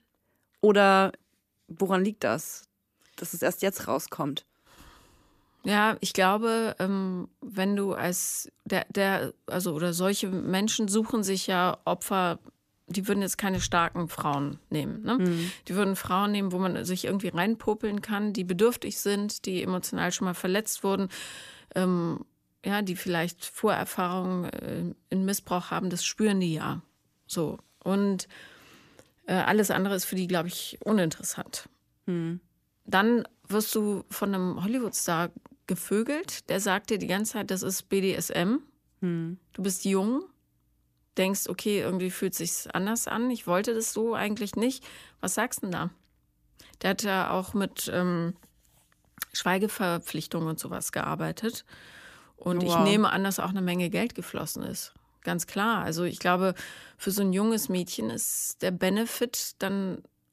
oder woran liegt das, dass es erst jetzt rauskommt? Ja, ich glaube, wenn du als der, der also oder solche Menschen suchen sich ja Opfer. Die würden jetzt keine starken Frauen nehmen. Ne? Hm. Die würden Frauen nehmen, wo man sich irgendwie reinpupeln kann, die bedürftig sind, die emotional schon mal verletzt wurden. Ja, die vielleicht Vorerfahrungen äh, in Missbrauch haben, das spüren die ja. so Und äh, alles andere ist für die, glaube ich, uninteressant. Hm. Dann wirst du von einem Hollywood-Star gefögelt. der sagt dir die ganze Zeit: Das ist BDSM. Hm. Du bist jung, denkst, okay, irgendwie fühlt es sich anders an. Ich wollte das so eigentlich nicht. Was sagst du denn da? Der hat ja auch mit ähm, Schweigeverpflichtungen und sowas gearbeitet und oh, wow. ich nehme an, dass auch eine Menge Geld geflossen ist, ganz klar. Also ich glaube, für so ein junges Mädchen ist der Benefit dann